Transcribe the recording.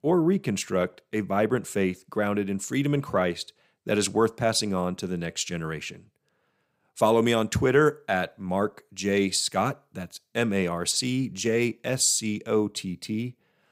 or reconstruct a vibrant faith grounded in freedom in Christ that is worth passing on to the next generation. Follow me on Twitter at Mark J Scott, that's M-A-R-C-J-S-C-O-T-T,